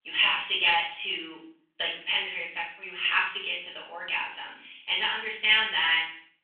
you have to get to, like, penetrative sex or you have to get to the orgasm. And to understand that,